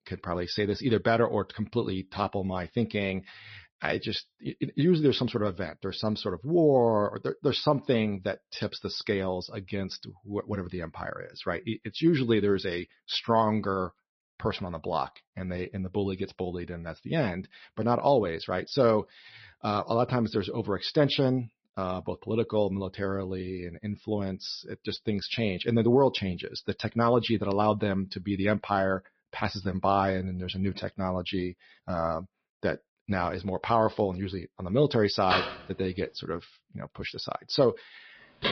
could probably say this either better or completely topple my thinking. I just it, usually there's some sort of event, or some sort of war, or there, there's something that tips the scales against wh- whatever the empire is. Right? It's usually there's a stronger person on the block and they and the bully gets bullied and that's the end but not always right so uh, a lot of times there's overextension uh, both political militarily and influence it just things change and then the world changes the technology that allowed them to be the empire passes them by and then there's a new technology uh, that now is more powerful and usually on the military side that they get sort of you know pushed aside so